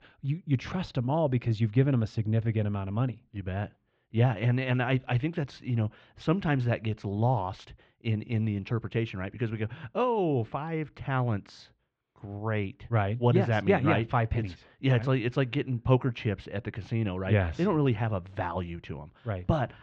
you trust them all because you've given them a significant amount of money. You bet yeah and, and I, I think that's you know sometimes that gets lost in in the interpretation right because we go oh five talents great right what yes. does that mean yeah, right yeah, five pennies. It's, yeah right? it's like it's like getting poker chips at the casino right yes. they don't really have a value to them right but